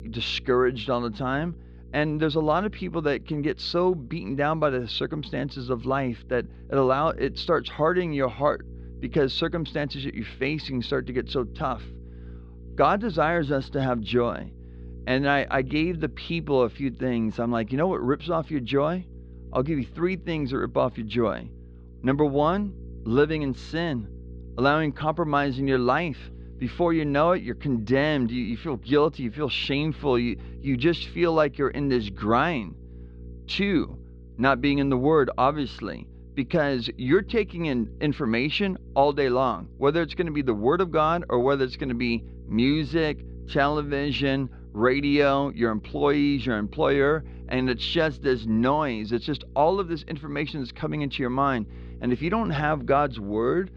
discouraged all the time. And there's a lot of people that can get so beaten down by the circumstances of life that it allow it starts hardening your heart. Because circumstances that you're facing start to get so tough. God desires us to have joy. And I, I gave the people a few things. I'm like, you know what rips off your joy? I'll give you three things that rip off your joy. Number one, living in sin, allowing compromising your life. Before you know it, you're condemned, you, you feel guilty, you feel shameful. You, you just feel like you're in this grind. Two, not being in the word, obviously. Because you're taking in information all day long, whether it's gonna be the Word of God or whether it's gonna be music, television, radio, your employees, your employer, and it's just this noise. It's just all of this information that's coming into your mind. And if you don't have God's Word